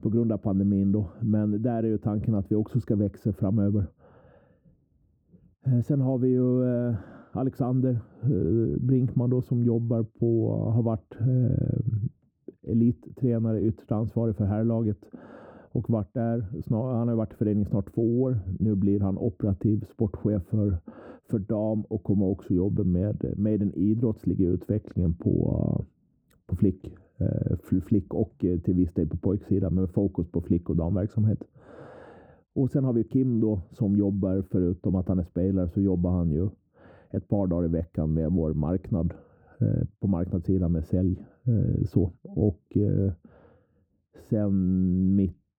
på grund av pandemin. Då. Men där är ju tanken att vi också ska växa framöver. Sen har vi ju Alexander Brinkman då som jobbar på har varit elittränare, ytterst ansvarig för herrlaget och varit där. Han har varit i föreningen snart två år. Nu blir han operativ sportchef för, för dam och kommer också jobba med den med idrottsliga utvecklingen på, på Flick flick och till viss del på pojksidan, men med fokus på flick och damverksamhet. Och Sen har vi Kim då som jobbar, förutom att han är spelare, så jobbar han ju ett par dagar i veckan med vår marknad, eh, på marknadssidan med sälj. Eh, så. Och eh, Sen